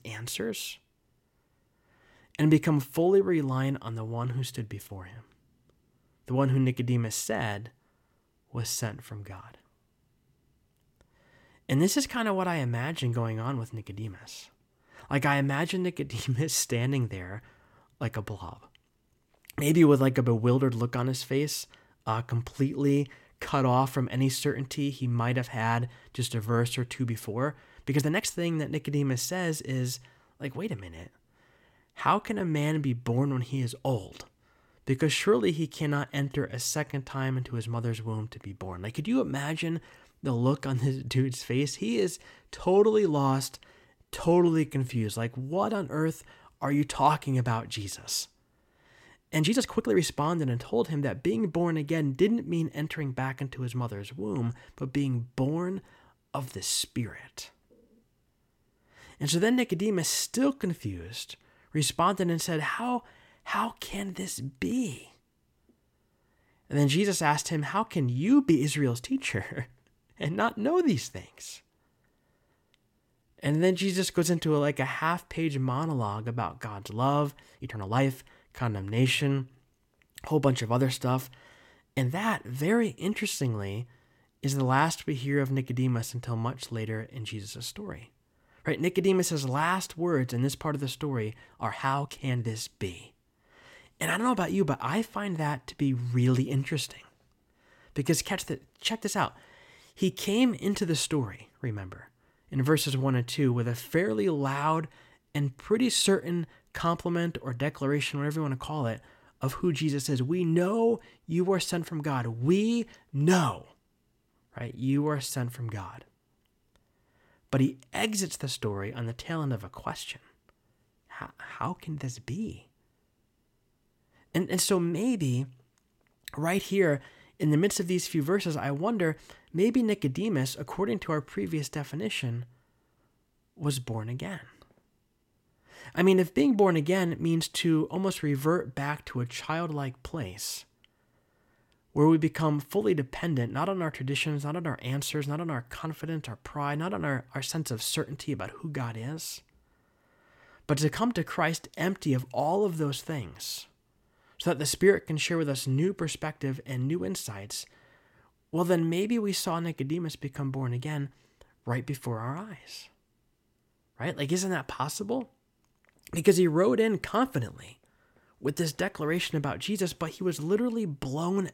answers, and become fully reliant on the one who stood before him, the one who Nicodemus said was sent from God. And this is kind of what I imagine going on with Nicodemus like i imagine nicodemus standing there like a blob maybe with like a bewildered look on his face uh completely cut off from any certainty he might have had just a verse or two before because the next thing that nicodemus says is like wait a minute how can a man be born when he is old because surely he cannot enter a second time into his mother's womb to be born like could you imagine the look on this dude's face he is totally lost Totally confused, like, what on earth are you talking about, Jesus? And Jesus quickly responded and told him that being born again didn't mean entering back into his mother's womb, but being born of the Spirit. And so then Nicodemus, still confused, responded and said, How, how can this be? And then Jesus asked him, How can you be Israel's teacher and not know these things? And then Jesus goes into a, like a half page monologue about God's love, eternal life, condemnation, a whole bunch of other stuff. And that, very interestingly, is the last we hear of Nicodemus until much later in Jesus' story. Right? Nicodemus' last words in this part of the story are How can this be? And I don't know about you, but I find that to be really interesting. Because catch the check this out. He came into the story, remember. In verses one and two, with a fairly loud and pretty certain compliment or declaration, whatever you want to call it, of who Jesus is. We know you are sent from God. We know, right? You are sent from God. But he exits the story on the tail end of a question How, how can this be? And, and so maybe, right here in the midst of these few verses, I wonder maybe Nicodemus, according to our previous definition, was born again. I mean, if being born again means to almost revert back to a childlike place where we become fully dependent, not on our traditions, not on our answers, not on our confidence, our pride, not on our, our sense of certainty about who God is, but to come to Christ empty of all of those things so that the Spirit can share with us new perspective and new insights, well, then maybe we saw Nicodemus become born again right before our eyes. Right? like isn't that possible because he wrote in confidently with this declaration about jesus but he was literally blown